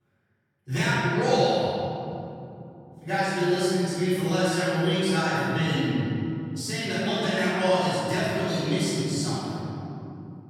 that raw. If you guys have been listening to me for the last several weeks, I've been saying that Monday Night Raw is definitely missing something.